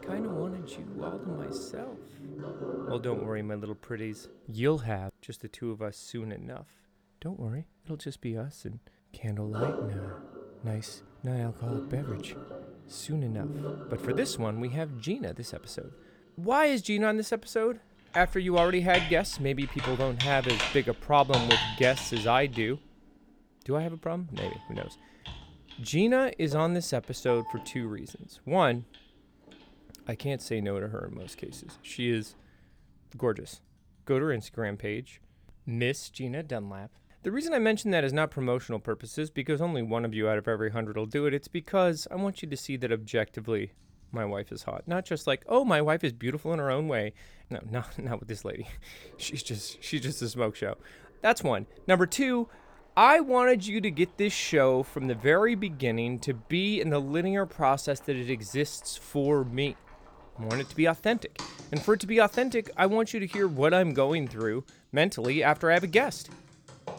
kind of wanted you all to myself. Well, don't worry, my little pretties. You'll have just the two of us soon enough. Don't worry. It'll just be us and candlelight and a nice non alcoholic beverage soon enough. But for this one, we have Gina this episode. Why is Gina on this episode? After you already had guests, maybe people don't have as big a problem with guests as I do. Do I have a problem? Maybe. Who knows? Gina is on this episode for two reasons. One, I can't say no to her in most cases. She is. Gorgeous. Go to her Instagram page. Miss Gina Dunlap. The reason I mention that is not promotional purposes, because only one of you out of every hundred will do it. It's because I want you to see that objectively my wife is hot. Not just like, oh, my wife is beautiful in her own way. No, not not with this lady. She's just she's just a smoke show. That's one. Number two, I wanted you to get this show from the very beginning to be in the linear process that it exists for me. I want it to be authentic. And for it to be authentic, I want you to hear what I'm going through mentally after I have a guest.